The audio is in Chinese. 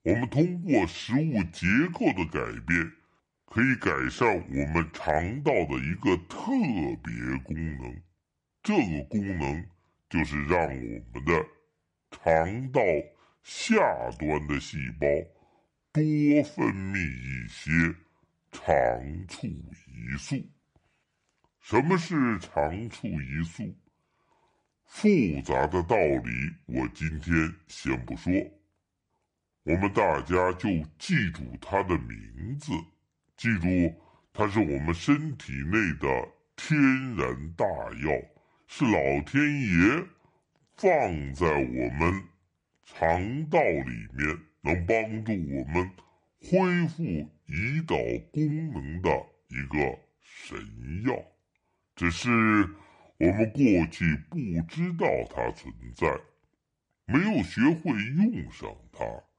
我们通过食物结构的改变，可以改善我们肠道的一个特别功能。这个功能就是让我们的肠道下端的细胞多分泌一些肠促胰素。什么是肠促胰素？复杂的道理我今天先不说，我们大家就记住它的名字，记住它是我们身体内的天然大药，是老天爷放在我们。肠道里面能帮助我们恢复胰岛功能的一个神药，只是我们过去不知道它存在，没有学会用上它